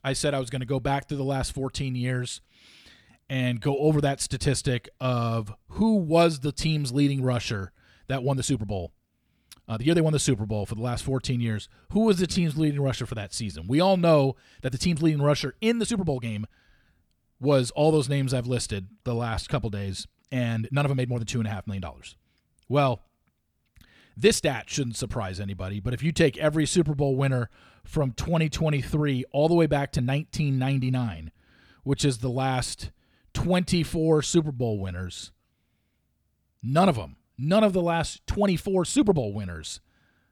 I said I was going to go back through the last 14 years and go over that statistic of who was the team's leading rusher that won the Super Bowl uh, the year they won the Super Bowl for the last 14 years. Who was the team's leading rusher for that season? We all know that the team's leading rusher in the Super Bowl game was all those names I've listed the last couple days, and none of them made more than $2.5 million. Well, this stat shouldn't surprise anybody, but if you take every Super Bowl winner from 2023 all the way back to 1999, which is the last 24 Super Bowl winners. None of them, none of the last 24 Super Bowl winners